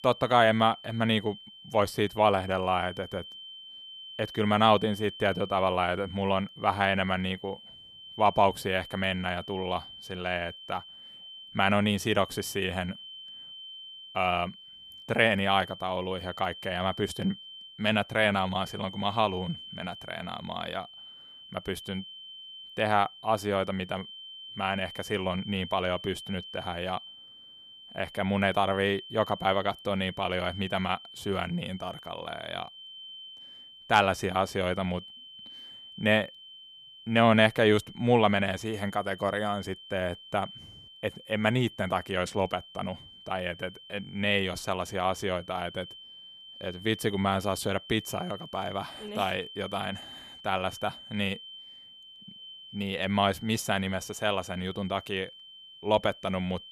totta kai en mä, en mä niinku Voisi siitä valehdella, että et, et, et kyllä mä nautin siitä tietyllä tavalla, että et mulla on vähän enemmän niin vapauksia ehkä mennä ja tulla silleen, että mä en ole niin sidoksi siihen ö, treeniaikatauluihin ja kaikkeen, ja mä pystyn mennä treenaamaan silloin kun mä haluan mennä treenaamaan, ja mä pystyn tehdä asioita mitä mä en ehkä silloin niin paljon pystynyt tehdä. Ja Ehkä mun ei tarvii joka päivä katsoa niin paljon, että mitä mä syön niin tarkalleen ja tällaisia asioita, mutta ne, ne on ehkä just, mulla menee siihen kategoriaan sitten, että et en mä niitten takia olisi lopettanut tai että et, et ne ei ole sellaisia asioita, että et, et vitsi kun mä en saa syödä pizzaa joka päivä ne. tai jotain tällaista, Ni, niin en mä ois missään nimessä sellaisen jutun takia lopettanut,